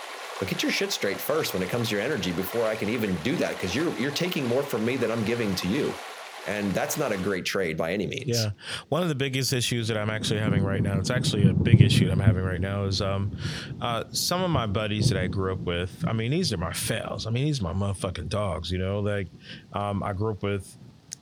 but get your shit straight first when it comes to your energy before I can even do that. Cause you're, you're taking more from me than I'm giving to you. And that's not a great trade by any means. Yeah. One of the biggest issues that I'm actually having right now, it's actually a big issue that I'm having right now is, um, uh, some of my buddies that I grew up with, I mean, these are my fails. I mean, these are my motherfucking dogs, you know, like, um, I grew up with,